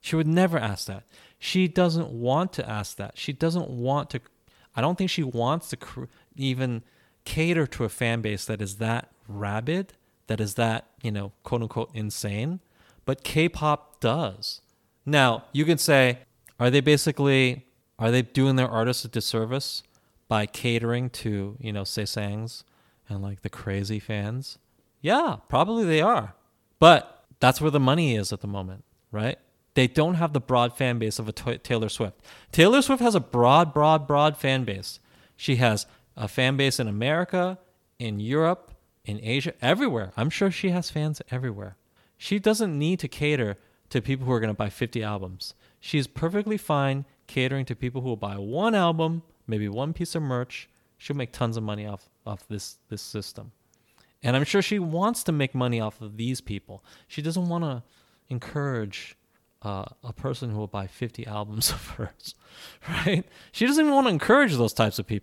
She would never ask that. She doesn't want to ask that. She doesn't want to i don't think she wants to cr- even cater to a fan base that is that rabid that is that you know quote unquote insane but k-pop does now you can say are they basically are they doing their artists a disservice by catering to you know cesangs and like the crazy fans yeah probably they are but that's where the money is at the moment right they don't have the broad fan base of a t- Taylor Swift. Taylor Swift has a broad, broad, broad fan base. She has a fan base in America, in Europe, in Asia, everywhere. I'm sure she has fans everywhere. She doesn't need to cater to people who are going to buy 50 albums. She's perfectly fine catering to people who will buy one album, maybe one piece of merch. She'll make tons of money off, off this, this system. And I'm sure she wants to make money off of these people. She doesn't want to encourage. Uh, a person who will buy 50 albums of hers, right? She doesn't even want to encourage those types of